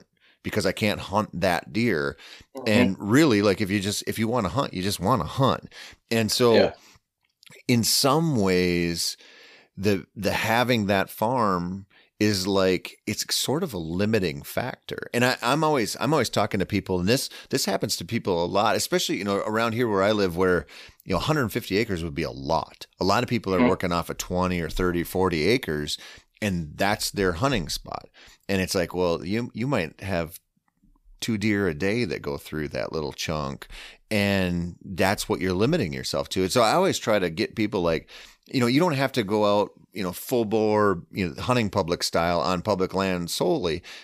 because i can't hunt that deer mm-hmm. and really like if you just if you want to hunt you just want to hunt and so yeah. in some ways the the having that farm is like it's sort of a limiting factor and i i'm always i'm always talking to people and this this happens to people a lot especially you know around here where i live where you know 150 acres would be a lot a lot of people are working off of 20 or 30 40 acres and that's their hunting spot and it's like well you, you might have two deer a day that go through that little chunk and that's what you're limiting yourself to and so i always try to get people like you know, you don't have to go out, you know, full bore, you know, hunting public style on public land solely.